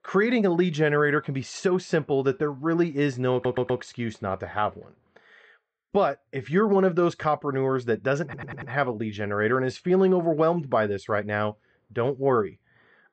Creating a lead generator can be so simple that there really is no excuse not to have one. But if you're one of those copreneurs that doesn't have a lead generator and is feeling overwhelmed by this right now, don't worry.